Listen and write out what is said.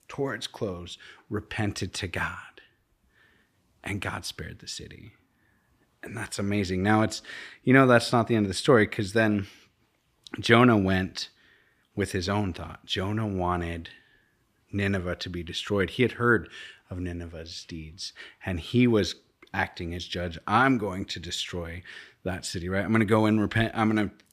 towards close repented to god and god spared the city and that's amazing now it's you know that's not the end of the story because then jonah went with his own thought jonah wanted nineveh to be destroyed he had heard of nineveh's deeds and he was Acting as judge, I'm going to destroy that city. Right, I'm going to go in repent. I'm going to